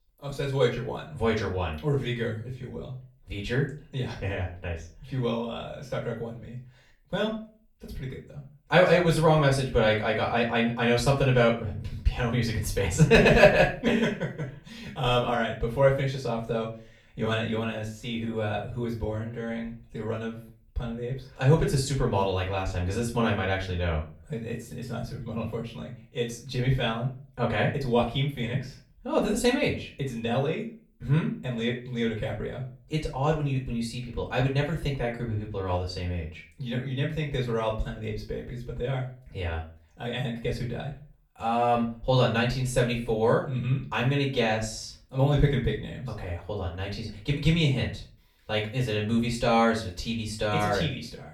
Oh, so that's Voyager 1. Voyager 1. Or Vigor, if you will feature yeah. yeah yeah nice if you will uh star trek One me well that's pretty good though that's i it was the wrong message but i i got i i know something about piano music in space um all right before i finish this off though you want to you want to see who uh who was born during the run of planet of the apes i hope it's a supermodel like last time because this one i might actually know it's it's not a supermodel unfortunately it's jimmy fallon okay it's joaquin phoenix oh they're the same age it's nelly mm-hmm. and leo, leo dicaprio it's odd when you when you see people. I would never think that group of people are all the same age. You know, you never think those were all Planet of the Apes babies, but they are. Yeah, uh, and guess who died? Um, hold on, 1974. Mm-hmm. I'm gonna guess. I'm only picking big names. Okay, hold on, 19. Give, give me a hint. Like, is it a movie star? Is it a TV star? It's a TV star.